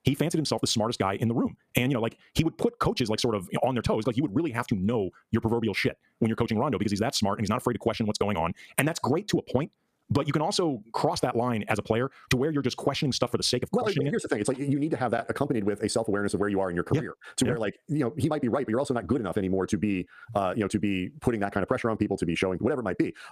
he fancied himself the smartest guy in the room and you know like he would put coaches like sort of you know, on their toes like you would really have to know your proverbial shit when you're coaching rondo because he's that smart and he's not afraid to question what's going on and that's great to a point but you can also cross that line as a player to where you're just questioning stuff for the sake of well questioning like, here's it. the thing it's like you need to have that accompanied with a self-awareness of where you are in your career yeah. to yeah. where like you know, he might be right, but you're also not good enough anymore to be, uh you know, to be putting that kind of pressure on people to be showing whatever it might be.